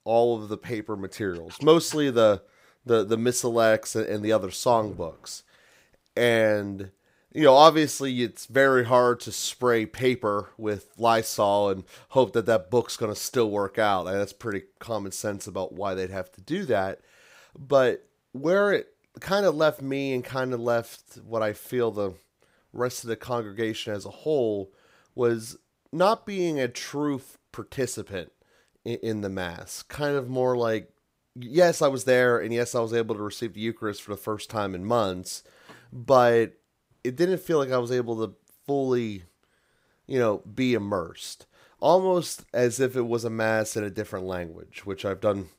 all of the paper materials. Mostly the the the miselects and the other songbooks. And you know obviously it's very hard to spray paper with Lysol and hope that that book's going to still work out and that's pretty common sense about why they'd have to do that but where it kind of left me and kind of left what I feel the rest of the congregation as a whole was not being a true participant in, in the mass kind of more like yes i was there and yes i was able to receive the eucharist for the first time in months but it didn't feel like I was able to fully, you know, be immersed. Almost as if it was a mass in a different language, which I've done